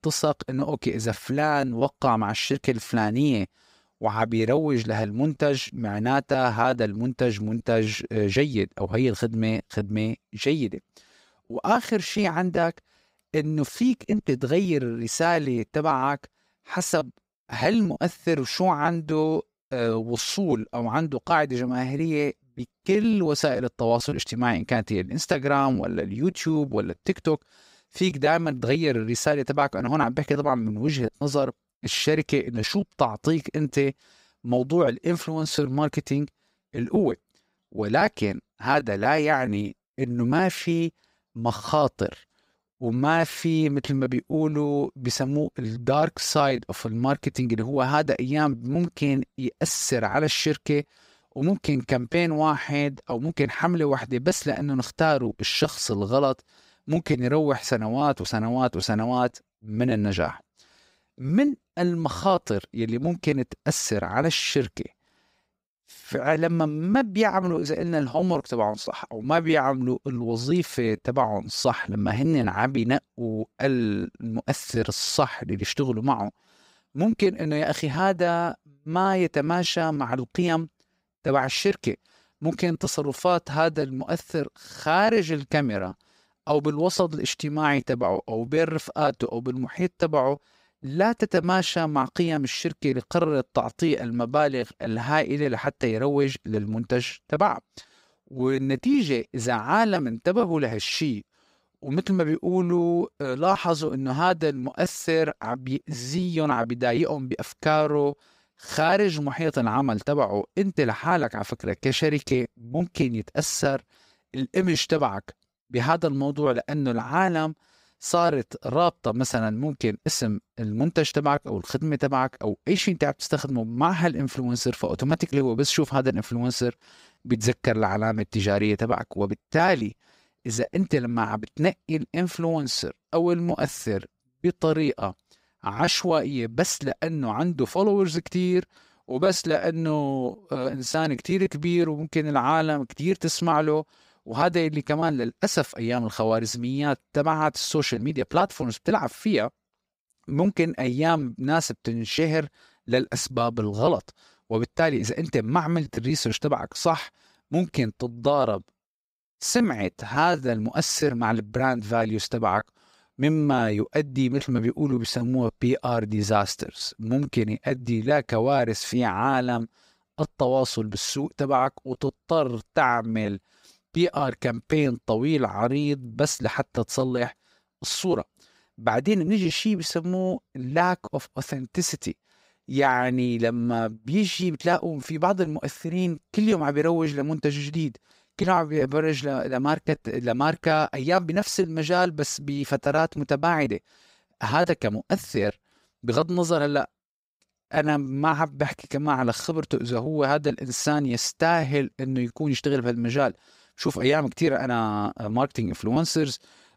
تصق إنه أوكي إذا فلان وقع مع الشركة الفلانية وعم لها المنتج معناته هذا المنتج منتج جيد أو هي الخدمة خدمة جيدة وأخر شيء عندك إنه فيك أنت تغير الرسالة تبعك حسب هل مؤثر وشو عنده وصول أو عنده قاعدة جماهيرية بكل وسائل التواصل الاجتماعي ان كانت هي الانستغرام ولا اليوتيوب ولا التيك توك فيك دائما تغير الرساله تبعك انا هون عم بحكي طبعا من وجهه نظر الشركه انه شو بتعطيك انت موضوع الانفلونسر ماركتينج القوه ولكن هذا لا يعني انه ما في مخاطر وما في مثل ما بيقولوا بسموه الدارك سايد اوف الماركتينج اللي هو هذا ايام ممكن ياثر على الشركه وممكن كامبين واحد او ممكن حمله واحده بس لانه نختاروا الشخص الغلط ممكن يروح سنوات وسنوات وسنوات من النجاح من المخاطر يلي ممكن تاثر على الشركه لما ما بيعملوا اذا قلنا الهومورك تبعهم صح او ما بيعملوا الوظيفه تبعهم صح لما هن عم ينقوا المؤثر الصح اللي يشتغلوا معه ممكن انه يا اخي هذا ما يتماشى مع القيم تبع الشركة ممكن تصرفات هذا المؤثر خارج الكاميرا أو بالوسط الاجتماعي تبعه أو بين رفقاته أو بالمحيط تبعه لا تتماشى مع قيم الشركة اللي قررت تعطيه المبالغ الهائلة لحتى يروج للمنتج تبعه والنتيجة إذا عالم انتبهوا لهالشي ومثل ما بيقولوا لاحظوا أنه هذا المؤثر عم بيأذيهم عم يدايقهم بأفكاره خارج محيط العمل تبعه انت لحالك على فكره كشركه ممكن يتاثر الايمج تبعك بهذا الموضوع لانه العالم صارت رابطه مثلا ممكن اسم المنتج تبعك او الخدمه تبعك او اي شيء انت عم تستخدمه مع هالانفلونسر فاوتوماتيكلي هو بس يشوف هذا الانفلونسر بيتذكر العلامه التجاريه تبعك وبالتالي اذا انت لما عم بتنقي الانفلونسر او المؤثر بطريقه عشوائيه بس لانه عنده فولورز كتير وبس لانه انسان كتير كبير وممكن العالم كتير تسمع له وهذا اللي كمان للاسف ايام الخوارزميات تبعت السوشيال ميديا بلاتفورمز بتلعب فيها ممكن ايام ناس بتنشهر للاسباب الغلط وبالتالي اذا انت ما عملت الريسيرش تبعك صح ممكن تتضارب سمعة هذا المؤثر مع البراند فاليوز تبعك مما يؤدي مثل ما بيقولوا بسموها بي ار ديزاسترز ممكن يؤدي لا في عالم التواصل بالسوق تبعك وتضطر تعمل بي ار كامبين طويل عريض بس لحتى تصلح الصوره بعدين بنيجي شيء بسموه lack of authenticity يعني لما بيجي بتلاقوا في بعض المؤثرين كل يوم عم بيروج لمنتج جديد كله عم يبرج لماركت أيام بنفس المجال بس بفترات متباعدة هذا كمؤثر بغض النظر هلا أنا ما عم بحكي كمان على خبرته إذا هو هذا الإنسان يستاهل إنه يكون يشتغل المجال شوف أيام كثيرة أنا ماركتينج انفلونسرز